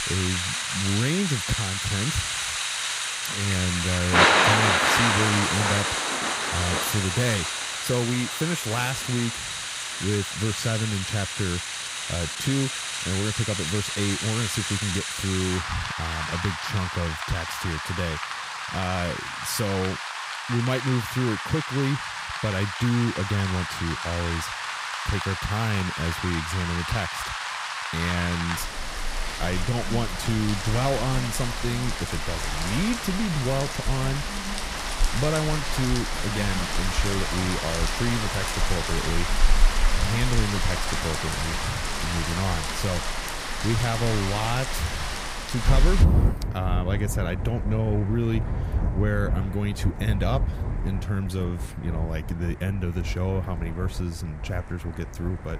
a range of content and uh, kind of see where we end up. Uh, for the day. So we finished last week with verse 7 in chapter uh, 2, and we're going to pick up at verse 8. We're going to see if we can get through um, a big chunk of text here today. Uh, so we might move through it quickly, but I do again want to always take our time as we examine the text. And I don't want to dwell on something if it doesn't need to be dwelt on. But I want to, again, ensure that we are treating the text appropriately, handling the text appropriately, and moving on. So we have a lot to cover. Uh, like I said, I don't know really where I'm going to end up in terms of, you know, like the end of the show, how many verses and chapters we'll get through.